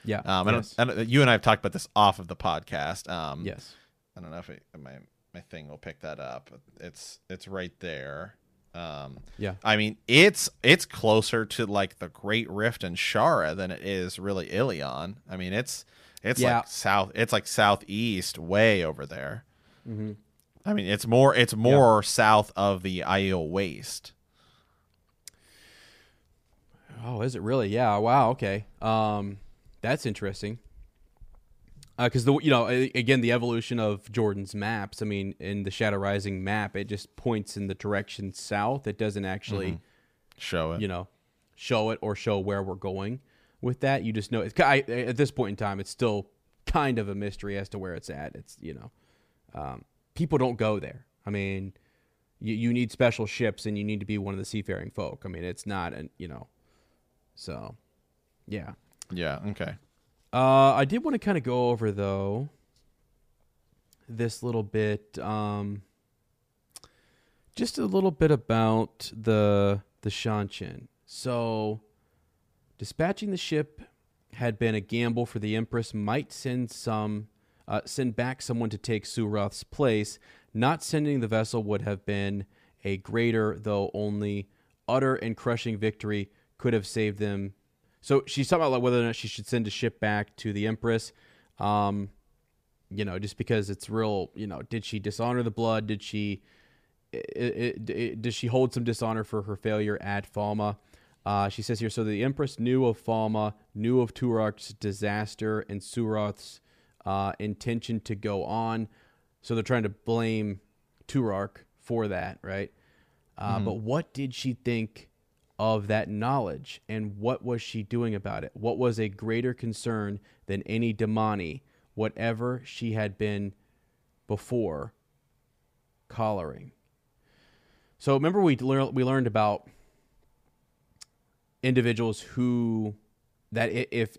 Yeah, um, and, yes. and you and I have talked about this off of the podcast. Um, yes, I don't know if it, my my thing will pick that up. It's it's right there. Um, yeah, I mean it's it's closer to like the Great Rift and Shara than it is really Ilion. I mean it's. It's yeah. like south. It's like southeast, way over there. Mm-hmm. I mean, it's more. It's more yep. south of the Isle Waste. Oh, is it really? Yeah. Wow. Okay. Um, that's interesting. Because uh, the you know a, again the evolution of Jordan's maps. I mean, in the Shadow Rising map, it just points in the direction south. It doesn't actually mm-hmm. show it. You know, show it or show where we're going. With that, you just know. At this point in time, it's still kind of a mystery as to where it's at. It's you know, um, people don't go there. I mean, you you need special ships and you need to be one of the seafaring folk. I mean, it's not an you know, so yeah. Yeah. Okay. Uh, I did want to kind of go over though this little bit, um, just a little bit about the the So. Dispatching the ship had been a gamble for the Empress. Might send some, uh, send back someone to take Surath's place. Not sending the vessel would have been a greater, though only utter and crushing victory could have saved them. So she's talking about whether or not she should send a ship back to the Empress. Um, you know, just because it's real. You know, did she dishonor the blood? Did she? It, it, it, it, does she hold some dishonor for her failure at Falma? Uh, she says here, so the Empress knew of Falma, knew of Turak's disaster and Suroth's uh, intention to go on. So they're trying to blame Turak for that, right? Uh, mm-hmm. But what did she think of that knowledge, and what was she doing about it? What was a greater concern than any Damani, whatever she had been before collaring? So remember, we le- we learned about individuals who that if